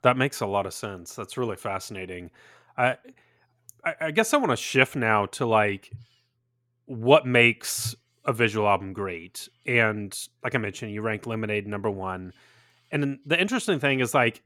that makes a lot of sense. That's really fascinating. I I guess I want to shift now to like what makes a visual album great and like i mentioned you rank lemonade number one and then the interesting thing is like